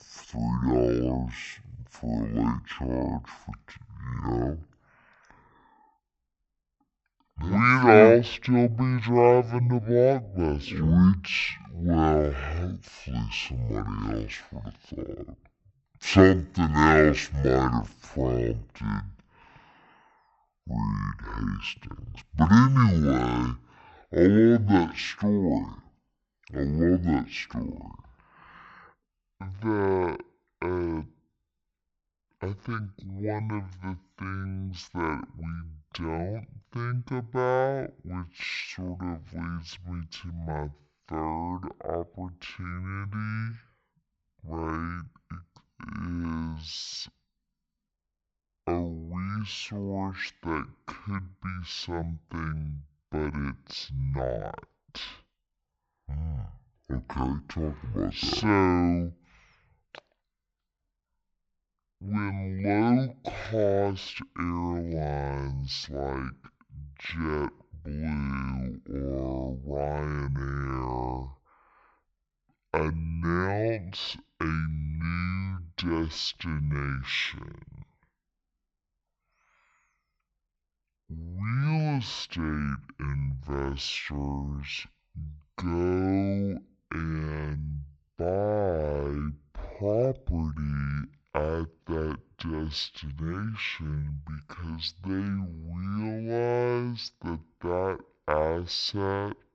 three dollars for a late charge for you know we'd could, all still be driving to Blockbuster which well hopefully somebody else would have thought of it. something else might have prompted Reed Hastings but anyway I love that story I love that story the uh, I think one of the things that we don't think about which sort of leads me to my third opportunity right is a resource that could be something but it's not. Mm, okay, talk about that. So when low cost airlines like JetBlue or Ryanair announce a new destination Real estate investors go and buy property at that destination because they realize that that asset